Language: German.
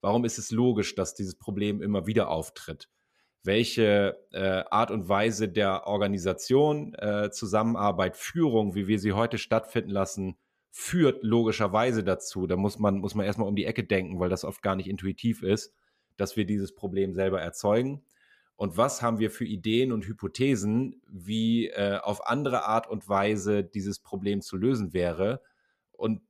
Warum ist es logisch, dass dieses Problem immer wieder auftritt? Welche äh, Art und Weise der Organisation, äh, Zusammenarbeit, Führung, wie wir sie heute stattfinden lassen, führt logischerweise dazu? Da muss man, muss man erstmal um die Ecke denken, weil das oft gar nicht intuitiv ist, dass wir dieses Problem selber erzeugen. Und was haben wir für Ideen und Hypothesen, wie äh, auf andere Art und Weise dieses Problem zu lösen wäre? Und